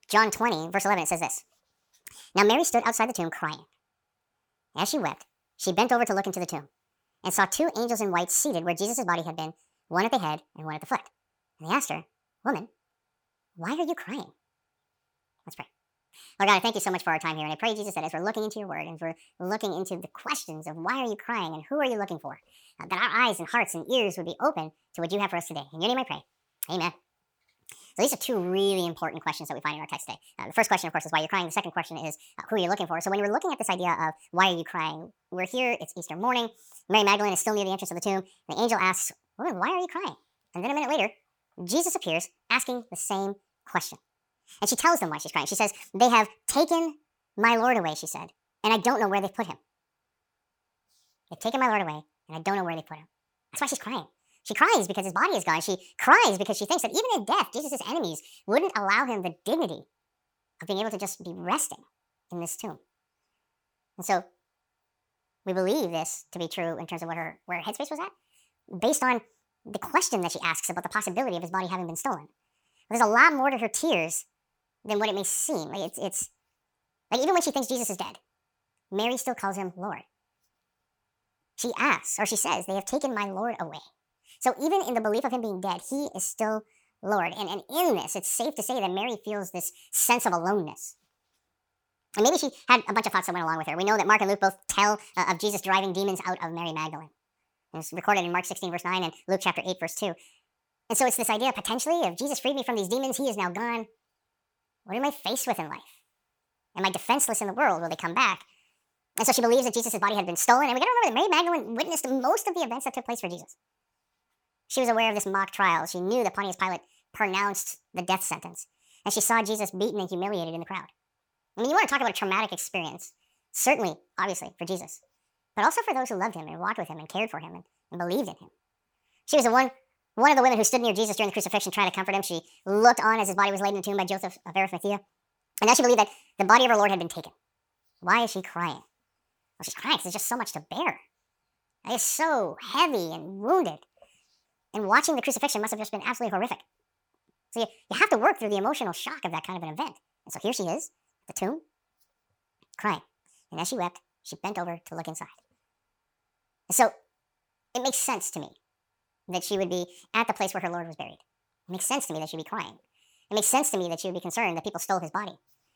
John 20, verse 11, it says this Now Mary stood outside the tomb crying. As she wept, she bent over to look into the tomb and saw two angels in white seated where Jesus' body had been, one at the head and one at the foot. And they asked her, Woman, why are you crying? Let's pray. Lord God, I thank you so much for our time here. And I pray, Jesus, that as we're looking into your word and we're looking into the questions of why are you crying and who are you looking for, that our eyes and hearts and ears would be open to what you have for us today. In your name I pray, Amen. So these are two really important questions that we find in our text today. Uh, the first question, of course, is why are you crying? The second question is uh, who are you looking for? So when you we're looking at this idea of why are you crying, we're here, it's Easter morning. Mary Magdalene is still near the entrance of the tomb. And the angel asks, Woman, why are you crying? And then a minute later, Jesus appears asking the same question. And she tells them why she's crying. She says, They have taken my Lord away, she said, and I don't know where they've put him. They've taken my Lord away, and I don't know where they've put him. That's why she's crying. She cries because his body is gone. She cries because she thinks that even in death, Jesus' enemies wouldn't allow him the dignity of being able to just be resting. In this tomb, and so we believe this to be true in terms of what her where her headspace was at, based on the question that she asks about the possibility of his body having been stolen. Well, there's a lot more to her tears than what it may seem. Like it's, it's like even when she thinks Jesus is dead, Mary still calls him Lord. She asks, or she says, They have taken my Lord away. So, even in the belief of him being dead, he is still Lord. And, and in this, it's safe to say that Mary feels this sense of aloneness. And maybe she had a bunch of thoughts that went along with her. We know that Mark and Luke both tell uh, of Jesus driving demons out of Mary Magdalene. And it's recorded in Mark 16, verse 9, and Luke chapter 8, verse 2. And so it's this idea potentially, if Jesus freed me from these demons, he is now gone. What am I faced with in life? Am I defenseless in the world? Will they come back? And so she believes that Jesus' body had been stolen. And we got to remember that Mary Magdalene witnessed most of the events that took place for Jesus. She was aware of this mock trial. She knew that Pontius Pilate pronounced the death sentence, and she saw Jesus beaten and humiliated in the crowd. I mean, you want to talk about a traumatic experience, certainly, obviously, for Jesus, but also for those who loved him and walked with him and cared for him and, and believed in him. She was the one, one of the women who stood near Jesus during the crucifixion, trying to comfort him. She. Looked on as his body was laid in a tomb by Joseph of Arimathea. And now she believed that the body of her Lord had been taken. Why is she crying? Well, she's crying because there's just so much to bear. It's so heavy and wounded. And watching the crucifixion must have just been absolutely horrific. So you, you have to work through the emotional shock of that kind of an event. And so here she is at the tomb, crying. And as she wept, she bent over to look inside. And so it makes sense to me that she would be at the place where her Lord was buried. It makes sense to me that she'd be crying. It makes sense to me that she would be concerned that people stole his body.